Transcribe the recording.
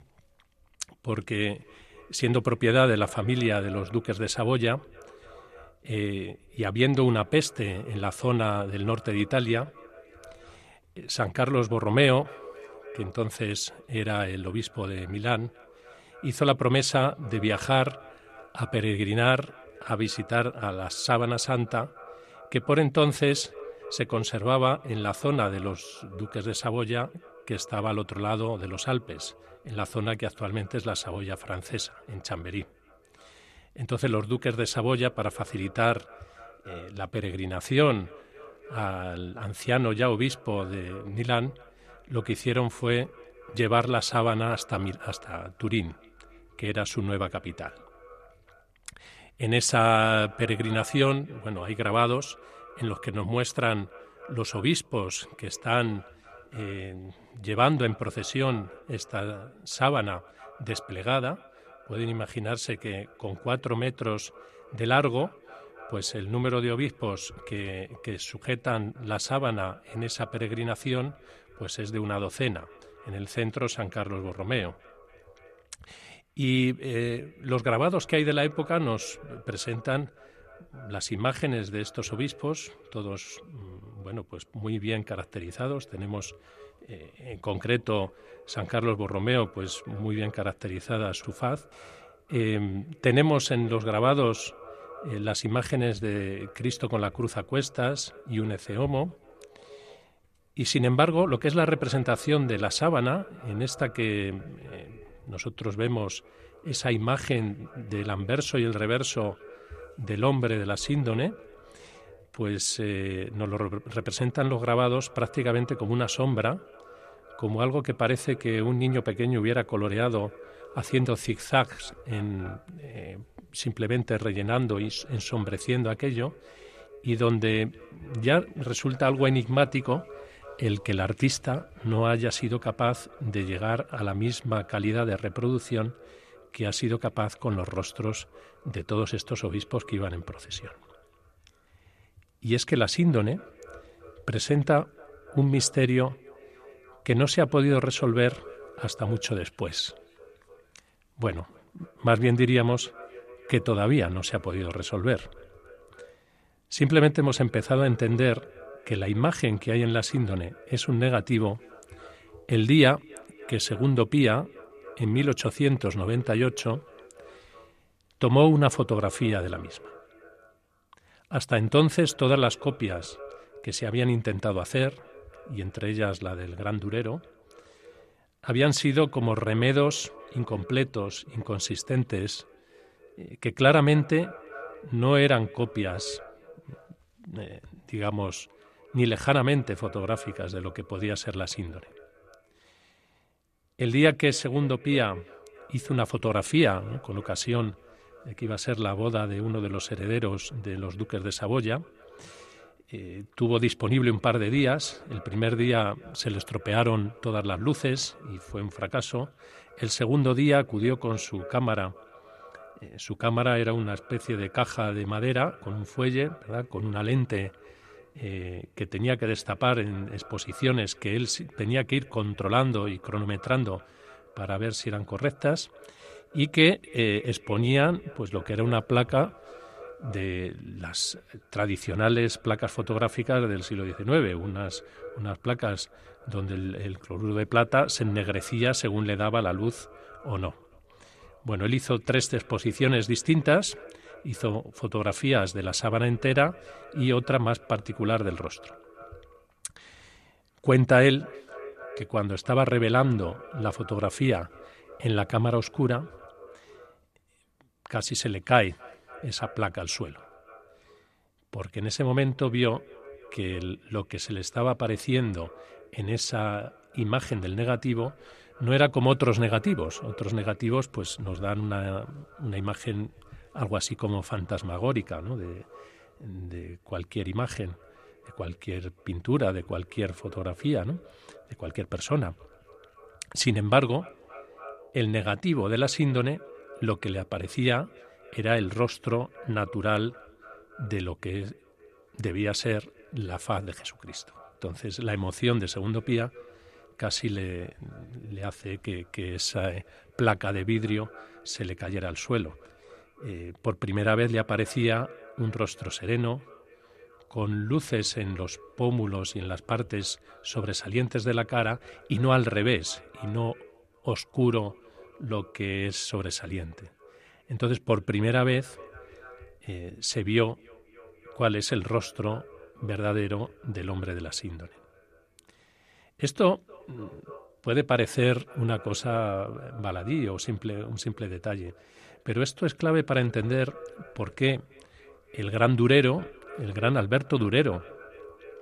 porque, siendo propiedad de la familia de los duques de Saboya eh, y habiendo una peste en la zona del norte de Italia, eh, San Carlos Borromeo, que entonces era el obispo de Milán, Hizo la promesa de viajar a peregrinar, a visitar a la sábana santa, que por entonces se conservaba en la zona de los duques de Saboya, que estaba al otro lado de los Alpes, en la zona que actualmente es la Saboya francesa, en Chamberí. Entonces, los duques de Saboya, para facilitar eh, la peregrinación al anciano ya obispo de Milán, lo que hicieron fue llevar la sábana hasta, hasta Turín que era su nueva capital. En esa peregrinación, bueno, hay grabados en los que nos muestran los obispos que están eh, llevando en procesión esta sábana desplegada. Pueden imaginarse que con cuatro metros de largo, pues el número de obispos que, que sujetan la sábana en esa peregrinación, pues es de una docena. En el centro, San Carlos Borromeo. Y eh, los grabados que hay de la época nos presentan las imágenes de estos obispos, todos mm, bueno pues muy bien caracterizados. Tenemos eh, en concreto San Carlos Borromeo, pues muy bien caracterizada su faz. Eh, tenemos en los grabados eh, las imágenes de Cristo con la cruz a cuestas y un homo. Y sin embargo, lo que es la representación de la sábana, en esta que eh, nosotros vemos esa imagen del anverso y el reverso del hombre de la síndone, pues eh, nos lo rep- representan los grabados prácticamente como una sombra, como algo que parece que un niño pequeño hubiera coloreado haciendo zigzags, en, eh, simplemente rellenando y ensombreciendo aquello, y donde ya resulta algo enigmático. El que el artista no haya sido capaz de llegar a la misma calidad de reproducción que ha sido capaz con los rostros de todos estos obispos que iban en procesión. Y es que la síndone presenta un misterio que no se ha podido resolver hasta mucho después. Bueno, más bien diríamos que todavía no se ha podido resolver. Simplemente hemos empezado a entender. Que la imagen que hay en la síndone es un negativo. el día que, segundo Pía, en 1898, tomó una fotografía de la misma. Hasta entonces, todas las copias que se habían intentado hacer, y entre ellas la del gran durero, habían sido como remedos incompletos, inconsistentes, eh, que claramente no eran copias, eh, digamos ni lejanamente fotográficas de lo que podía ser la síndrome. El día que Segundo Pía hizo una fotografía, ¿no? con ocasión de que iba a ser la boda de uno de los herederos de los duques de Saboya, eh, tuvo disponible un par de días. El primer día se le estropearon todas las luces y fue un fracaso. El segundo día acudió con su cámara. Eh, su cámara era una especie de caja de madera con un fuelle, ¿verdad? con una lente. Eh, que tenía que destapar en exposiciones que él tenía que ir controlando y cronometrando para ver si eran correctas y que eh, exponían pues lo que era una placa de las tradicionales placas fotográficas del siglo xix unas, unas placas donde el, el cloruro de plata se ennegrecía según le daba la luz o no bueno, él hizo tres exposiciones distintas, hizo fotografías de la sábana entera y otra más particular del rostro. Cuenta él que cuando estaba revelando la fotografía en la cámara oscura, casi se le cae esa placa al suelo, porque en ese momento vio que lo que se le estaba apareciendo en esa imagen del negativo no era como otros negativos. otros negativos pues nos dan una, una imagen algo así como fantasmagórica, ¿no? De, de. cualquier imagen, de cualquier pintura, de cualquier fotografía, ¿no? de cualquier persona. Sin embargo, el negativo de la síndone. lo que le aparecía. era el rostro natural de lo que debía ser la faz de Jesucristo. Entonces, la emoción de segundo Pía casi le, le hace que, que esa placa de vidrio se le cayera al suelo. Eh, por primera vez le aparecía un rostro sereno, con luces en los pómulos y en las partes sobresalientes de la cara, y no al revés, y no oscuro lo que es sobresaliente. Entonces, por primera vez, eh, se vio cuál es el rostro verdadero del hombre de la síndrome. Esto puede parecer una cosa baladí o simple, un simple detalle, pero esto es clave para entender por qué el gran Durero, el gran Alberto Durero,